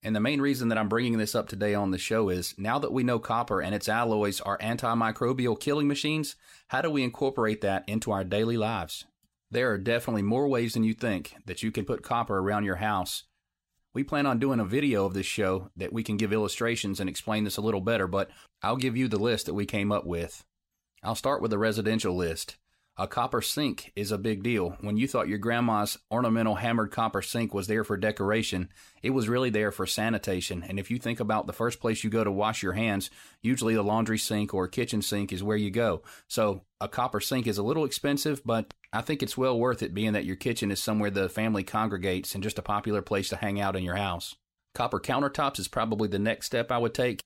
And the main reason that I'm bringing this up today on the show is now that we know copper and its alloys are antimicrobial killing machines, how do we incorporate that into our daily lives? There are definitely more ways than you think that you can put copper around your house. We plan on doing a video of this show that we can give illustrations and explain this a little better, but I'll give you the list that we came up with. I'll start with the residential list. A copper sink is a big deal. When you thought your grandma's ornamental hammered copper sink was there for decoration, it was really there for sanitation. And if you think about the first place you go to wash your hands, usually the laundry sink or kitchen sink is where you go. So a copper sink is a little expensive, but I think it's well worth it being that your kitchen is somewhere the family congregates and just a popular place to hang out in your house. Copper countertops is probably the next step I would take.